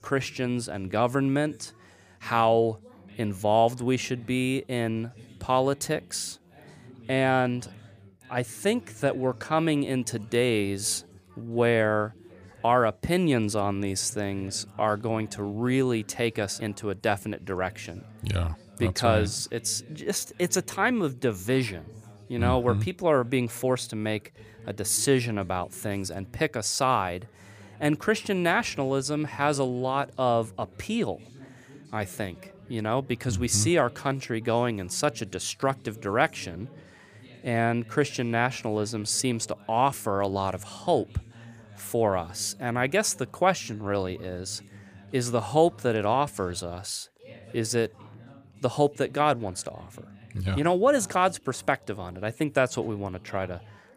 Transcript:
christians and government how involved we should be in politics and i think that we're coming into days where our opinions on these things are going to really take us into a definite direction yeah because I mean. it's just it's a time of division you know mm-hmm. where people are being forced to make a decision about things and pick a side and christian nationalism has a lot of appeal i think you know, because mm-hmm. we see our country going in such a destructive direction, and Christian nationalism seems to offer a lot of hope for us. And I guess the question really is is the hope that it offers us, is it the hope that God wants to offer? Yeah. You know, what is God's perspective on it? I think that's what we want to try to